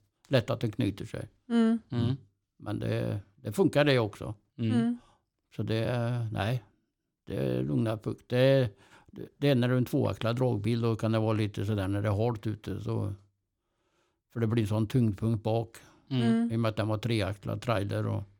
lätt att den knyter sig. Mm. Mm. Men det, det funkar det också. Mm. Så det är nej, det är lugna Det, det är när du en tvåaklad dragbil. Då kan det vara lite sådär när det är hårt ute. Så, för det blir en sån tyngdpunkt bak. Mm. I och med att den var tre treider och